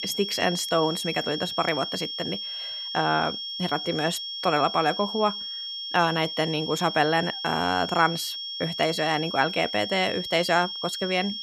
Sticks and Stones, mikä tuli tuossa pari vuotta sitten, niin uh, herätti myös todella paljon kohua uh, näiden niin sapellen uh, trans-yhteisöä ja niin kuin LGBT-yhteisöä koskevien